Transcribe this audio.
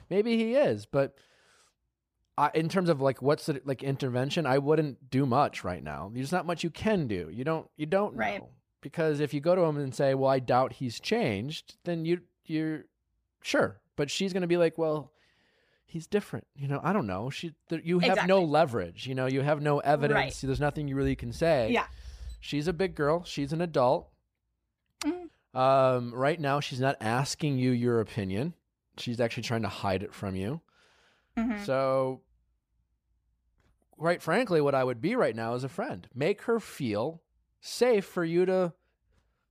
maybe he is. But I, in terms of like what's the like intervention, I wouldn't do much right now. There's not much you can do. You don't, you don't right. know because if you go to him and say, "Well, I doubt he's changed," then you, you're sure. But she's going to be like, "Well." He's different, you know. I don't know. She, you have exactly. no leverage. You know, you have no evidence. Right. There's nothing you really can say. Yeah. she's a big girl. She's an adult. Mm-hmm. Um, right now, she's not asking you your opinion. She's actually trying to hide it from you. Mm-hmm. So, quite frankly, what I would be right now is a friend. Make her feel safe for you to,